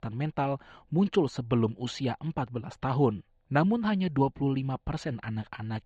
mental muncul sebelum usia 14 tahun. Namun hanya 25 persen anak-anak